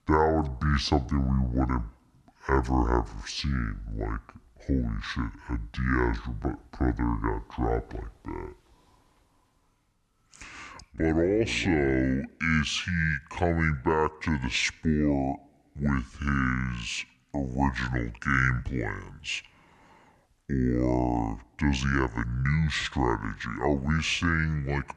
That would be something we wouldn't ever have seen. Like, holy shit, a Diaz brother got dropped like that. But you know, also, like, is he coming back to the sport with his original game plans, or does he have a new strategy? Are we seeing